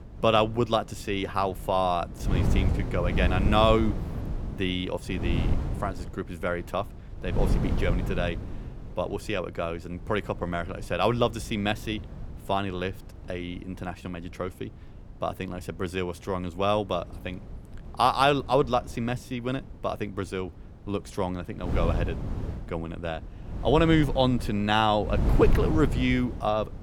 But I would like to see how far some of these teams could go again. I know the obviously the France's group is very tough. They've obviously beat Germany today, but we'll see how it goes. And probably Copa America, like I said, I would love to see Messi finally lift a international major trophy. But I think, like I said, Brazil was strong as well. But I think I, I I would like to see Messi win it. But I think Brazil look strong, and I think they'll go ahead and go win it there. I want to move on to now a quick little review of